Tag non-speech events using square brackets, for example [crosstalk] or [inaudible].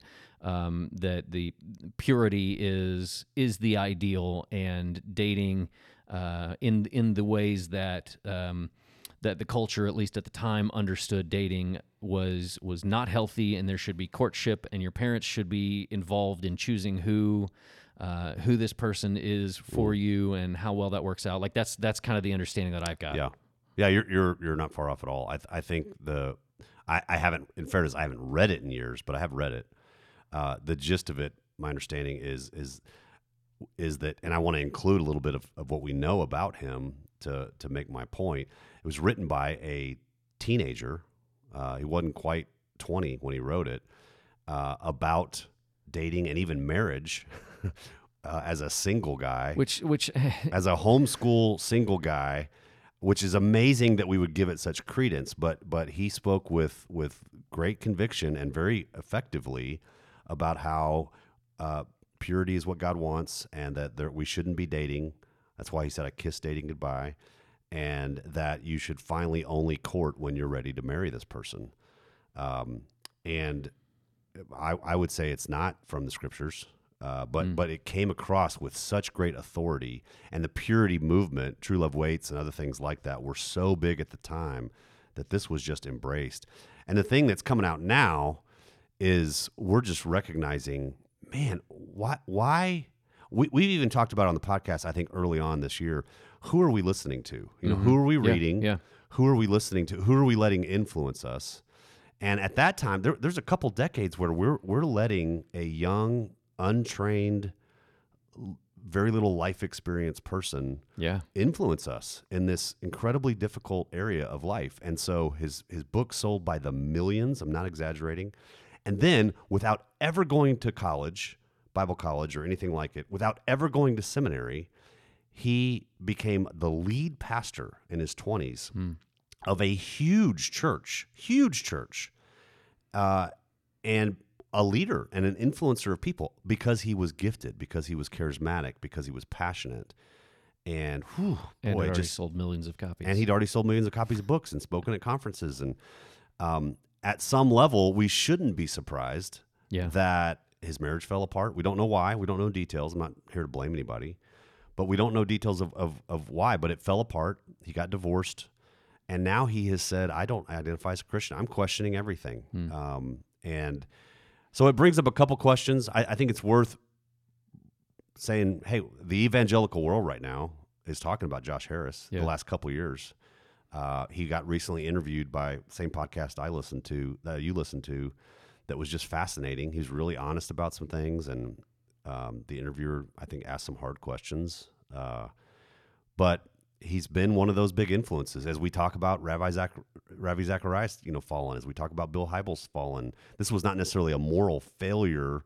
um, that the purity is is the ideal, and dating uh, in in the ways that um, that the culture, at least at the time, understood dating was was not healthy, and there should be courtship, and your parents should be involved in choosing who uh, who this person is for mm. you and how well that works out. Like that's that's kind of the understanding that I've got. Yeah. Yeah, you're, you're you're not far off at all. I, th- I think the I, I haven't in fairness, I haven't read it in years, but I have read it. Uh, the gist of it, my understanding, is is is that and I want to include a little bit of, of what we know about him to, to make my point. It was written by a teenager. Uh, he wasn't quite 20 when he wrote it, uh, about dating and even marriage [laughs] uh, as a single guy, which, which [laughs] as a homeschool single guy, which is amazing that we would give it such credence, but but he spoke with with great conviction and very effectively about how uh, purity is what God wants, and that there, we shouldn't be dating. That's why he said, "I kiss dating goodbye," and that you should finally only court when you're ready to marry this person. Um, and I, I would say it's not from the scriptures. Uh, but, mm. but it came across with such great authority and the purity movement, true love weights and other things like that were so big at the time that this was just embraced and the thing that 's coming out now is we 're just recognizing man why, why we 've even talked about on the podcast I think early on this year who are we listening to you mm-hmm. know who are we reading yeah, yeah. who are we listening to who are we letting influence us and at that time there, there's a couple decades where we 're letting a young Untrained, very little life experience person, yeah, influence us in this incredibly difficult area of life, and so his his book sold by the millions. I'm not exaggerating, and then without ever going to college, Bible college or anything like it, without ever going to seminary, he became the lead pastor in his twenties mm. of a huge church, huge church, uh, and. A leader and an influencer of people because he was gifted, because he was charismatic, because he was passionate, and, whew, and boy, just sold millions of copies. And he'd already sold millions of copies of books and spoken [laughs] at conferences. And um, at some level, we shouldn't be surprised yeah. that his marriage fell apart. We don't know why. We don't know details. I'm not here to blame anybody, but we don't know details of of, of why. But it fell apart. He got divorced, and now he has said, "I don't identify as a Christian. I'm questioning everything." Hmm. Um, and so it brings up a couple questions I, I think it's worth saying hey the evangelical world right now is talking about josh harris yeah. in the last couple years uh, he got recently interviewed by same podcast i listened to that uh, you listened to that was just fascinating he's really honest about some things and um, the interviewer i think asked some hard questions uh, but he's been one of those big influences as we talk about rabbi, Zach, rabbi zacharías you know fallen as we talk about bill heibel's fallen this was not necessarily a moral failure